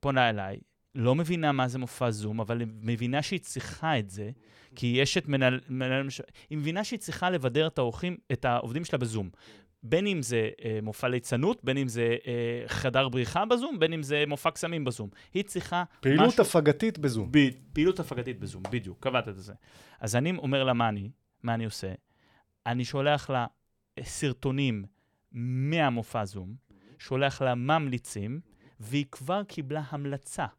פונה אליי, לא מבינה מה זה מופע זום, אבל מבינה שהיא צריכה את זה, כי יש את מנהל... מנהל... היא מבינה שהיא צריכה לבדר את העורכים, את העובדים שלה בזום. בין אם זה מופע ליצנות, בין אם זה חדר בריחה בזום, בין אם זה מופע קסמים בזום. היא צריכה פעילות משהו... פעילות הפגתית בזום. ב... פעילות הפגתית בזום, בדיוק, קבעת את זה. אז אני אומר לה מה אני, מה אני עושה? אני שולח לה סרטונים מהמופע זום, שולח לה ממליצים, והיא כבר קיבלה המלצה.